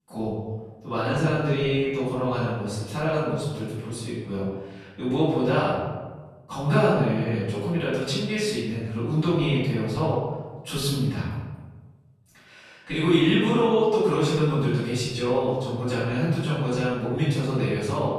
또 많은 사람들이 또 걸어가는 모습, 살아가는 모습들도 볼수 있고요. 그리고 무엇보다 건강을 조금이라도 챙길 수 있는 그런 운동이 되어서 좋습니다. 그리고 일부러 또 그러시는 분들도 계시죠 정거장을 한두 정거장 못 미쳐서 내려서